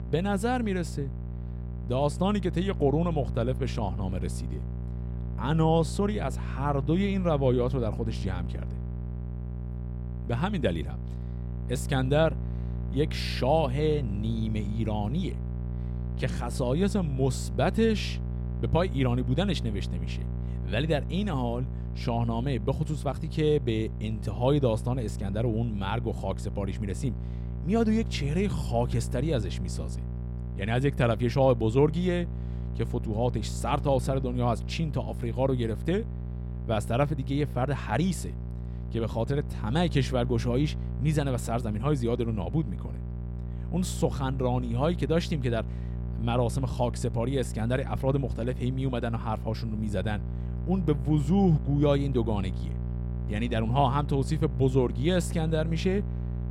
به نظر میرسه داستانی که طی قرون مختلف به شاهنامه رسیده عناصری از هر دوی این روایات رو در خودش جمع کرده به همین دلیل هم اسکندر یک شاه نیم ایرانیه که خصایص مثبتش به پای ایرانی بودنش نوشته میشه ولی در این حال شاهنامه به خصوص وقتی که به انتهای داستان اسکندر و اون مرگ و خاک سپاریش میرسیم میاد و یک چهره خاکستری ازش میسازه یعنی از یک طرف یه شاه بزرگیه که فتوحاتش سر تا سر دنیا از چین تا آفریقا رو گرفته و از طرف دیگه یه فرد حریسه که به خاطر طمع کشورگشاییش میزنه و سرزمین های زیاد رو نابود میکنه اون سخنرانی هایی که داشتیم که در مراسم خاکسپاری اسکندر افراد مختلف هی می و حرفهاشون رو میزدن اون به وضوح گویای این دوگانگیه یعنی در اونها هم توصیف بزرگی اسکندر میشه